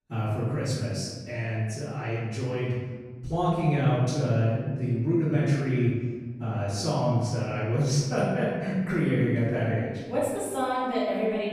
uh, for christmas and i enjoyed plonking out uh, the rudimentary uh, songs that I was creating at that age. What's the song that everybody